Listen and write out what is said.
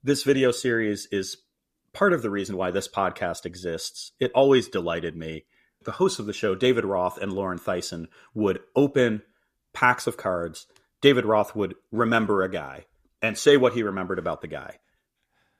this video series is part of the reason why this podcast exists it always delighted me the hosts of the show david roth and lauren thyson would open packs of cards david roth would remember a guy and say what he remembered about the guy